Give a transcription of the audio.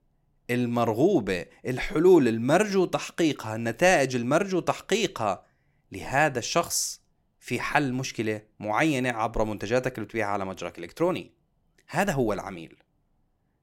المرغوبة الحلول المرجو تحقيقها النتائج المرجو تحقيقها لهذا الشخص في حل مشكلة معينة عبر منتجاتك اللي بتبيعها على متجرك الإلكتروني هذا هو العميل